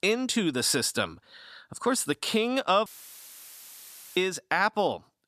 into the system of course the king of is apple